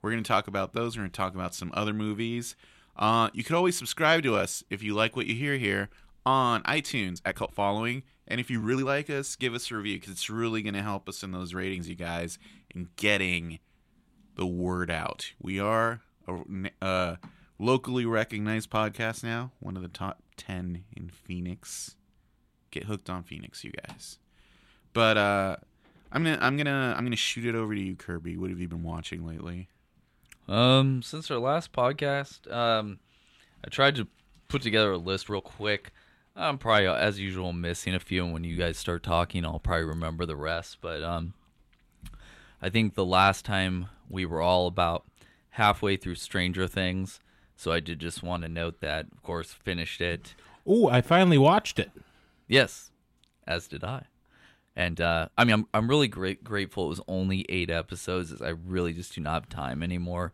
We're going to talk about those. We're going to talk about some other movies. Uh, you can always subscribe to us if you like what you hear here on iTunes at cultfollowing. And if you really like us, give us a review because it's really going to help us in those ratings, you guys, and getting the word out. We are a. Uh, Locally recognized podcast now, one of the top ten in Phoenix. Get hooked on Phoenix, you guys. But uh, I'm gonna, I'm gonna, I'm gonna shoot it over to you, Kirby. What have you been watching lately? Um, since our last podcast, um, I tried to put together a list real quick. I'm probably, as usual, missing a few, and when you guys start talking, I'll probably remember the rest. But um, I think the last time we were all about. Halfway through Stranger Things. So, I did just want to note that, of course, finished it. Oh, I finally watched it. Yes, as did I. And uh, I mean, I'm I'm really great grateful it was only eight episodes. I really just do not have time anymore